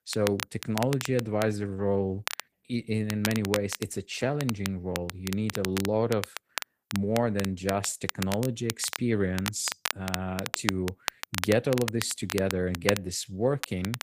so technology advisor role in, in many ways it's a challenging role you need a lot of more than just technology experience uh, to get all of this together and get this working